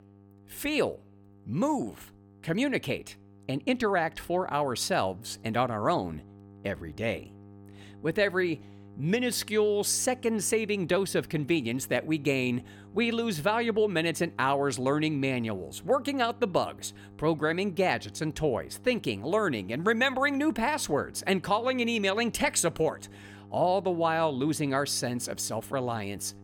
feel, move, communicate. And interact for ourselves and on our own every day. With every minuscule second saving dose of convenience that we gain, we lose valuable minutes and hours learning manuals, working out the bugs, programming gadgets and toys, thinking, learning, and remembering new passwords, and calling and emailing tech support, all the while losing our sense of self reliance,